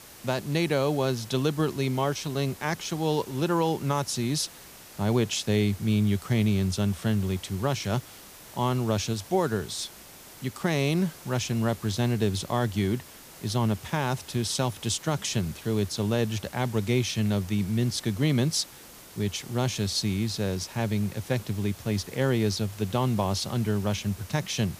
that NATO was deliberately marshaling actual literal Nazis, by which they mean Ukrainians unfriendly to Russia, on Russia's borders. Ukraine, Russian representatives argued, is on a path to self destruction through its alleged abrogation of the Minsk agreements. Which Russia sees as having effectively placed areas of the Donbass under Russian protection.